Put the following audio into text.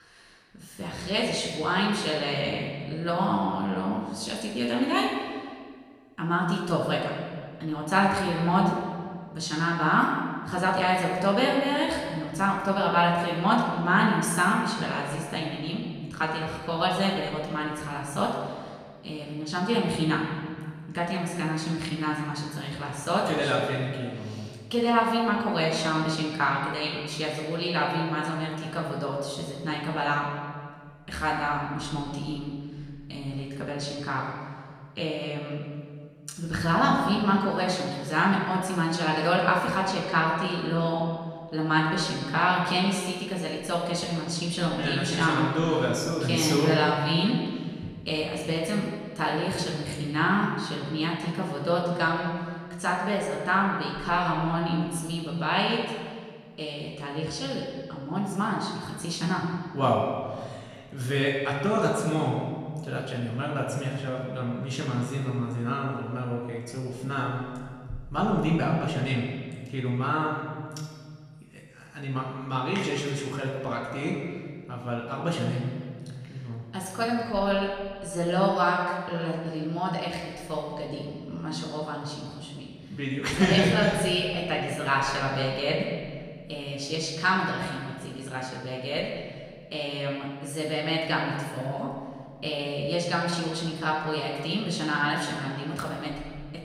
ואחרי איזה שבועיים של uh, לא, לא, שעשיתי יותר מדי, אמרתי, טוב, רגע, אני רוצה להתחיל ללמוד בשנה הבאה. חזרתי היה איזה אוקטובר בערך, אני רוצה אוקטובר הבא להתחיל ללמוד מה אני עושה בשביל להזיז את העניינים. התחלתי לחקור על זה ולראות מה אני צריכה לעשות, uh, ונרשמתי למכינה. הגעתי למסקנה שמכינה זה מה שצריך לעשות. כדי ש... להבין, כאילו... כדי להבין מה קורה שם בשנקר, כדי שיעזרו לי להבין מה זה אומר תיק עבודות, שזה תנאי קבלה, אחד המשמעותיים אה, להתקבל לשנקר. אה, ובכלל להבין מה קורה שם, כאילו זה היה מאוד סימן של הגדול, אף אחד שהכרתי לא למד בשנקר. כן ניסיתי כזה ליצור קשר עם אנשים שלומדים אנשים שם. כל מיני אנשים שלמדו ועשו וניסו. כן, ולהבין. אה, אז בעצם... תהליך של מכינה, של בניית תיק עבודות, גם קצת בעזרתם, בעיקר המון עם עצמי בבית. תהליך של המון זמן, של חצי שנה. וואו. והתואר עצמו, את יודעת שאני אומר לעצמי עכשיו, גם מי שמאזין או מאזינה לנו ואומר, אוקיי, צור אופנה, מה לומדים בארבע שנים? כאילו, מה... אני מעריך שיש איזשהו חלק פרקטי, אבל ארבע שנים? כאילו... אז קודם כל... זה לא רק ל- ללמוד איך לתפור בגדים, מה שרוב האנשים חושבים. בדיוק. זה איך להוציא את הגזרה של הבגד, שיש כמה דרכים להוציא גזרה של בגד. זה באמת גם לתפור. יש גם שיעור שנקרא פרויקטים בשנה א', שמלמדים אותך באמת